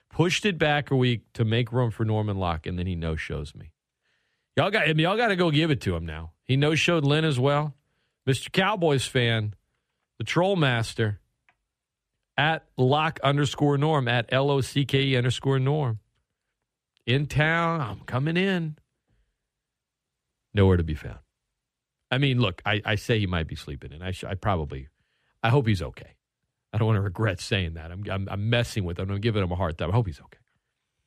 Pushed it back a week to make room for Norman Locke, and then he no-shows me. Y'all got I mean, to go give it to him now. He no-showed Lynn as well. Mr. Cowboys fan. Trollmaster at lock underscore norm at l o c k e underscore norm in town. I'm coming in. Nowhere to be found. I mean, look, I, I say he might be sleeping, and I, sh- I probably, I hope he's okay. I don't want to regret saying that. I'm, I'm, I'm messing with him. I'm giving him a hard time. I hope he's okay.